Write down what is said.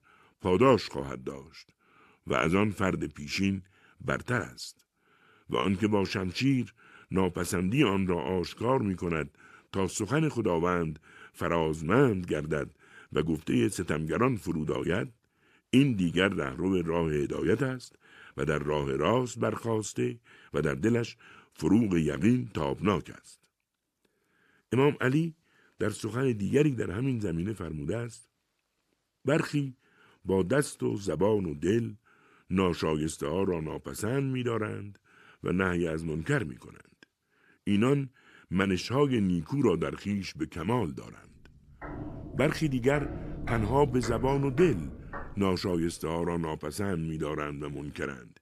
پاداش خواهد داشت و از آن فرد پیشین برتر است و آنکه با شمشیر ناپسندی آن را آشکار می کند تا سخن خداوند فرازمند گردد و گفته ستمگران فرود آید این دیگر در رو راه هدایت است و در راه راست برخواسته و در دلش فروغ یقین تابناک است امام علی در سخن دیگری در همین زمینه فرموده است برخی با دست و زبان و دل ناشاگسته ها را ناپسند می دارند و نهی از منکر می کنند. اینان منش های نیکو را در خیش به کمال دارند. برخی دیگر تنها به زبان و دل ناشایسته ها را ناپسند می دارند و منکرند